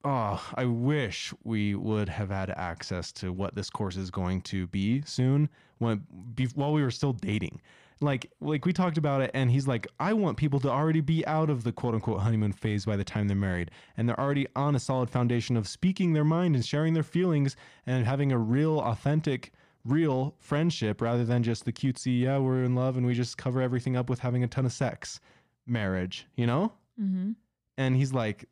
Oh, I wish we would have had access to what this course is going to be soon when while we were still dating. Like, like we talked about it and he's like i want people to already be out of the quote unquote honeymoon phase by the time they're married and they're already on a solid foundation of speaking their mind and sharing their feelings and having a real authentic real friendship rather than just the cutesy yeah we're in love and we just cover everything up with having a ton of sex marriage you know mm-hmm. and he's like